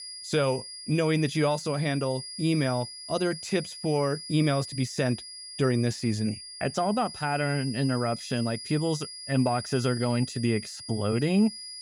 so knowing that you also handle email other tips for emails to be sent during this season. It's all about pattern interruption. Like people's inboxes are going to be exploding.